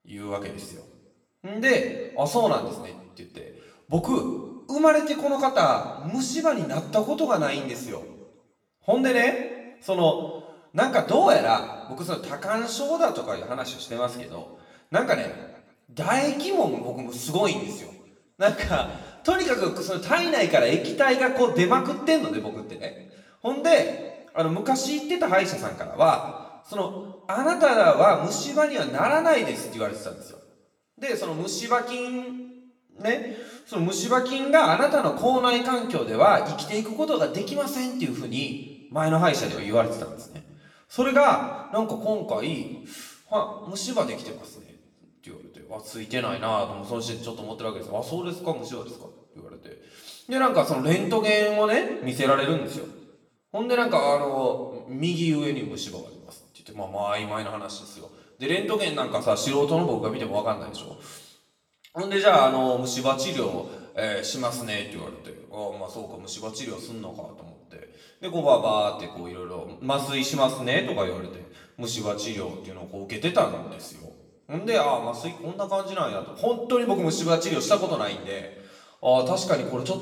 いうわけですよ。で「あそうなんですね」って言って僕生まれてこの方虫歯になったことがないんですよ。ほんでねそのなんかどうやら僕その多汗症だとかいう話をしてますけどなんかね唾液も僕すすごいんですよなんかとにかくその体内から液体がこう出まくってんのね僕ってね。ほんであの昔言ってた歯医者さんからはその「あなたは虫歯にはならないです」って言われてたんですよ。でその虫歯菌ねその虫歯菌があなたの口内環境では生きていくことができませんっていうふうに前の歯医者では言われてたんですね。それがなんか今回「虫歯できてますね」って言われて「あついてないな」ともその時点でちょっと思ってるわけですよ。あそうですか虫歯ですかって言われて。でなんかそのレントゲンをね見せられるんですよ。ほんでなんかあのー、右上に虫歯がありますって言ってまあまあ曖昧な話ですよでレントゲンなんかさ素人の僕が見てもわかんないでしょほんでじゃあ、あのー、虫歯治療、えー、しますねって言われてああまあそうか虫歯治療すんのかと思ってでこうバーバーってこういろいろ麻酔しますねとか言われて虫歯治療っていうのをこう受けてたんですよほんでああ麻酔こんな感じなんやと本当に僕虫歯治療したことないんであー確かにこれち